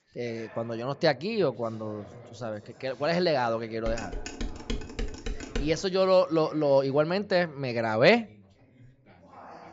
que eh, cuando yo no esté aquí o cuando, tú sabes, que, que, cuál es el legado que quiero dejar. Y eso yo lo, lo, lo igualmente me grabé